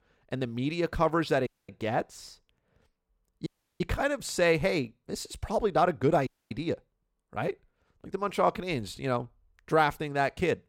and the media coverage that it gets. You kind of say, hey, this is probably not a good idea, right? Like the Montreal Canadiens, you know, drafting that kid.